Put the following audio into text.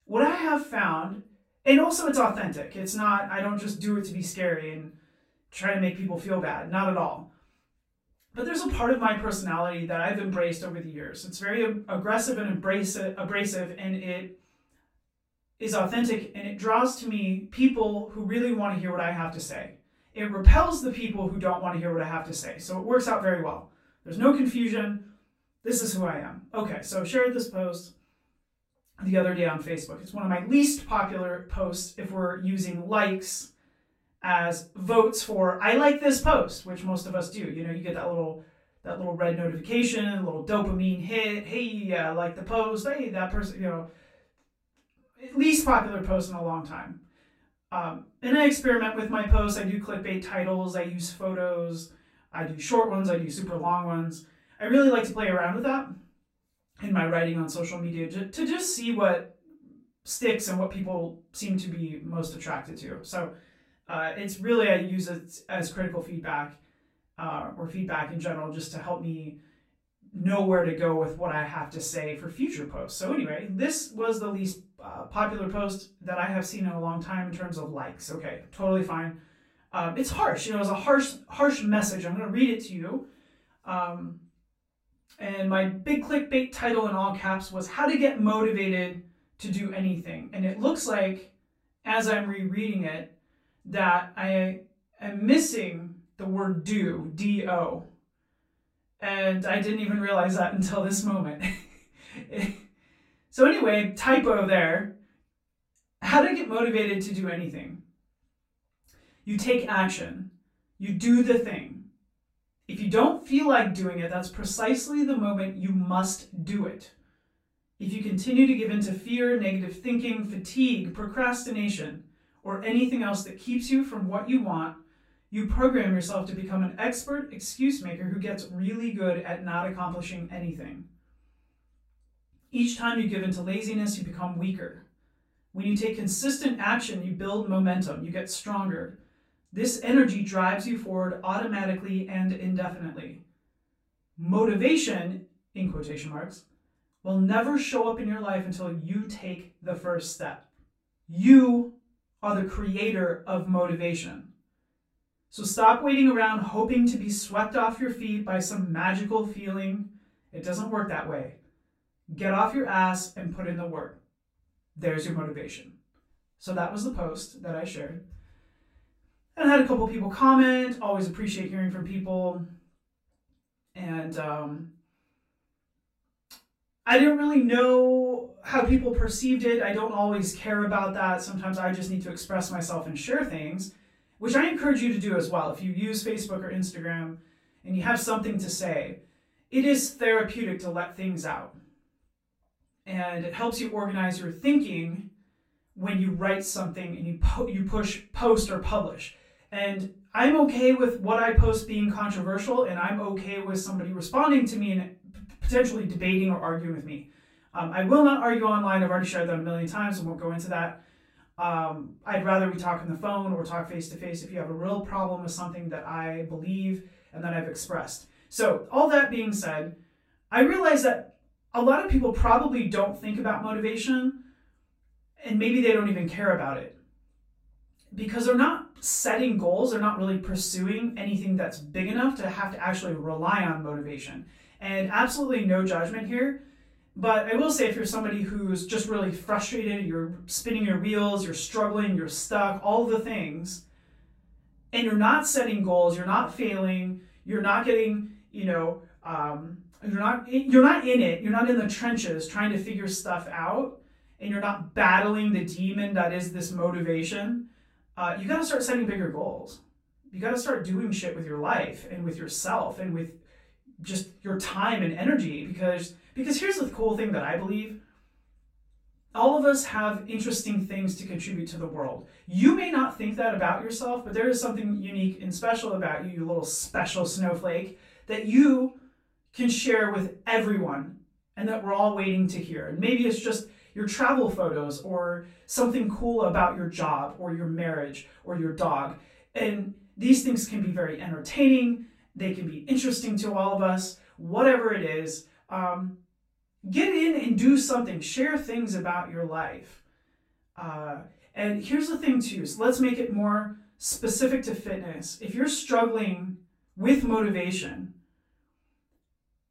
What I have found, and also it's authentic. It's not, I don't just do it to be scary and try to make people feel bad, not at all. But there's a part of my personality that I've embraced over the years. It's very aggressive and abrasive, and it is authentic and it draws to me people who really want to hear what I have to say. It repels the people who don't want to hear what I have to say. So it works out very well. There's no confusion. This is who I am. Okay, so shared this post the other day on Facebook. It's one of my least popular posts if we're using likes as votes for I like this post, which most of us do. You know, you get that little that little red notification, a little dopamine hit, hey I uh, like the post. Hey, that person, you know least popular post in a long time um, and i experiment with my posts i do clickbait titles i use photos i do short ones i do super long ones i really like to play around with that in my writing on social media to just see what sticks and what people seem to be most attracted to so uh, it's really i use it as critical feedback uh, or feedback in general just to help me know where to go with what i have to say for future posts so anyway this was the least uh, popular post that I have seen in a long time in terms of likes. Okay, totally fine. Um, it's harsh. You know, it was a harsh, harsh message. I'm going to read it to you. Um, and my big clickbait title in all caps was How to Get Motivated to Do Anything. And it looks like as I'm rereading it that I am missing the word do, D O. And I didn't even realize that until this moment. it- so, anyway, typo there. How to get motivated to do anything? You take action, you do the thing. If you don't feel like doing it, that's precisely the moment you must do it. If you continue to give in to fear, negative thinking, fatigue, procrastination, or anything else that keeps you from what you want, you program yourself to become an expert excuse maker who gets really good at not accomplishing anything. Each time you give in to laziness, you become weaker. When you take consistent action, you build momentum, you get stronger. This energy drives you forward automatically and indefinitely. Motivation, in quotation marks, will never show up in your life until you take the first step. You are the creator of motivation. So stop waiting around hoping to be swept off your feet by some magical feeling. It doesn't work that way. Get off your ass and put in the work. There's your motivation. So that was the post that I shared. And I had a couple people comment, always appreciate hearing from people. And um, I didn't really know how people perceived it. I don't always care about that. Sometimes I just need to express myself and share things, which I encourage you to do as well. If you use Facebook or Instagram and you have something to say, it is therapeutic to let things out. And it helps you organize your thinking when you write something and you po- you push, post, or publish. And I'm okay with what I post being controversial, and I'm okay with somebody responding to me and p- potentially debating or arguing with me. Um, I will not argue online. I've already shared that a million times. I won't go into that. Um, I'd rather we talk on the phone or talk face to face if you have a real problem with something that I believe and that I've expressed. So, all that being said, I realize that. A lot of people probably don't think about motivation and maybe they don't even care about it. Because they're not setting goals, they're not really pursuing anything that's big enough to have to actually rely on motivation. And absolutely no judgment here. But I will say if you're somebody who's just really frustrated, you're spinning your wheels, you're struggling, you're stuck, all of the things, and you're not setting goals, you're not failing, you're not getting, you know, um. You're not. You're not in it. You're not in the trenches trying to figure stuff out, and you're not battling the demon that is this motivation. Uh, you got to start setting bigger goals. You got to start doing shit with your life and with yourself and with just your time and energy. Because because here's the cool thing that I believe. All of us have interesting things to contribute to the world. You may not think that about yourself, but there is something unique and special about you, you little special snowflake, that you. Can share with everyone, and that we're all waiting to hear. And maybe it's just your travel photos or something cool about your job or your marriage or your dog. And these things can be very entertaining. They can be interesting to all of us, whatever it is. Um, get in and do something, share things about your life. Uh, and here's the thing, too so let's make it more specific to fitness. If you're struggling with motivation,